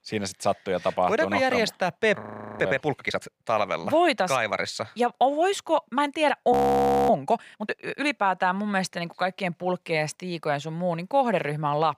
siinä sitten sattuu ja tapahtuu. – Voidaanko no, järjestää PPP-pulkkakisat? Talvella, Voitas. kaivarissa. Ja voisiko, mä en tiedä onko, mutta ylipäätään mun mielestä niin kuin kaikkien pulkkien ja stiikojen sun muun, niin kohderyhmä on